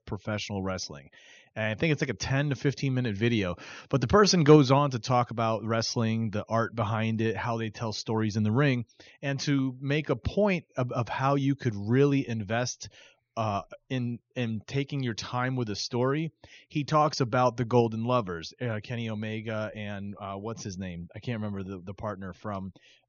Professional Wrestling? And I think it's like a 10- to 15-minute video. But the person goes on to talk about wrestling, the art behind it, how they tell stories in the ring, and to make a point of, of how you could really invest uh, in in taking your time with a story. He talks about the Golden Lovers, uh, Kenny Omega and uh, what's his name? I can't remember the, the partner from